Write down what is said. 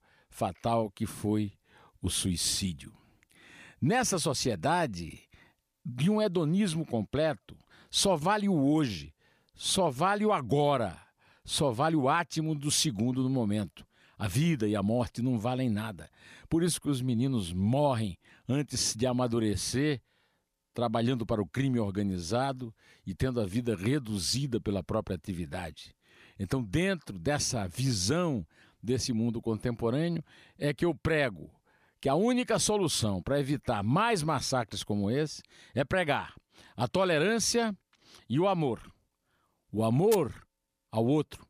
fatal que foi o suicídio. Nessa sociedade, de um hedonismo completo, só vale o hoje, só vale o agora, só vale o átimo do segundo do momento. A vida e a morte não valem nada. Por isso que os meninos morrem antes de amadurecer. Trabalhando para o crime organizado e tendo a vida reduzida pela própria atividade. Então, dentro dessa visão desse mundo contemporâneo, é que eu prego que a única solução para evitar mais massacres como esse é pregar a tolerância e o amor. O amor ao outro,